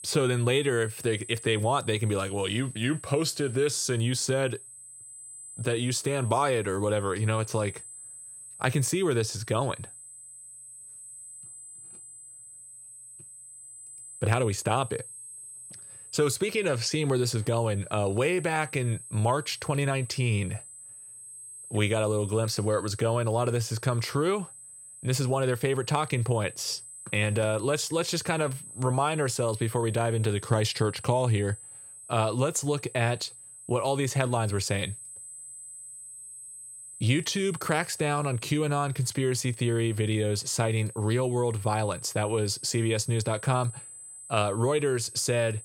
so then later if they if they want they can be like well you you posted this and you said that you stand by it or whatever you know it's like i can see where this is going but how do we stop it so speaking of seeing where this is going uh, way back in march 2019 we got a little glimpse of where it was going a lot of this has come true and this is one of their favorite talking points and uh, let's let's just kind of remind ourselves before we dive into the Christchurch call here. Uh, let's look at what all these headlines were saying. YouTube cracks down on QAnon conspiracy theory videos citing real world violence. That was CBSNews.com. Uh, Reuters said